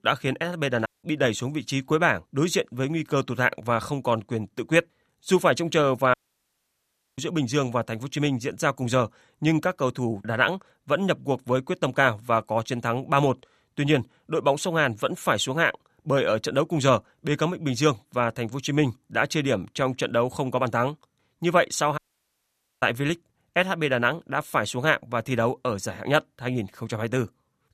đã khiến SHB Đà Nẵng bị đẩy xuống vị trí cuối bảng, đối diện với nguy cơ tụt hạng và không còn quyền tự quyết. Dù phải trông chờ vào giữa Bình Dương và Thành phố Hồ Chí Minh diễn ra cùng giờ, nhưng các cầu thủ Đà Nẵng vẫn nhập cuộc với quyết tâm cao và có chiến thắng 3-1. Tuy nhiên, đội bóng sông Hàn vẫn phải xuống hạng bởi ở trận đấu cùng giờ, BKM Bình Dương và Thành phố Hồ Chí Minh đã chia điểm trong trận đấu không có bàn thắng. Như vậy sau 20 tại V-League, SHB Đà Nẵng đã phải xuống hạng và thi đấu ở giải hạng nhất 2024.